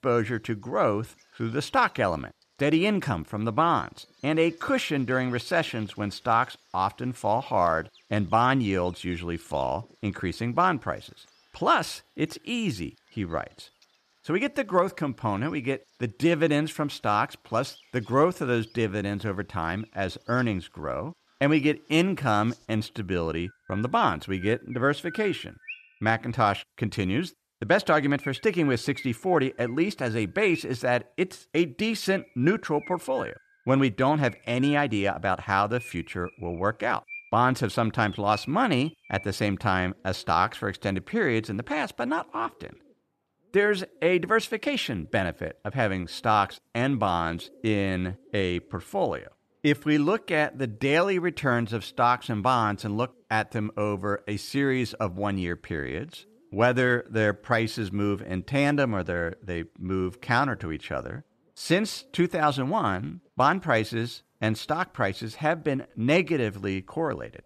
to growth through the stock element, steady income from the bonds, and a cushion during recessions when stocks often fall hard and bond yields usually fall, increasing bond prices. Plus, it's easy, he writes. So we get the growth component, we get the dividends from stocks plus the growth of those dividends over time as earnings grow. and we get income and stability from the bonds. We get diversification. Macintosh continues. The best argument for sticking with 60-40 at least as a base is that it's a decent neutral portfolio when we don't have any idea about how the future will work out. Bonds have sometimes lost money at the same time as stocks for extended periods in the past, but not often. There's a diversification benefit of having stocks and bonds in a portfolio. If we look at the daily returns of stocks and bonds and look at them over a series of one year periods, whether their prices move in tandem or they move counter to each other, since 2001, bond prices and stock prices have been negatively correlated.